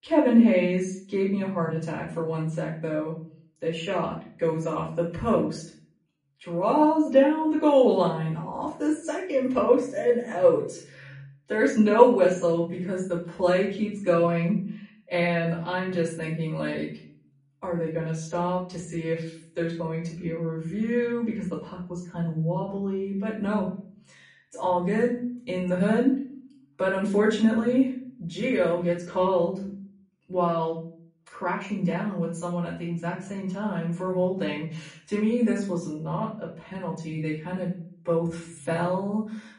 kevin hayes gave me a heart attack for one sec though the shot goes off the post draws down the goal line off the second post and out there's no whistle because the play keeps going and i'm just thinking like are they gonna stop to see if there's going to be a review because the puck was kind of wobbly but no it's all good in the hood but unfortunately geo gets called while crashing down with someone at the exact same time for holding. To me, this was not a penalty. They kind of both fell,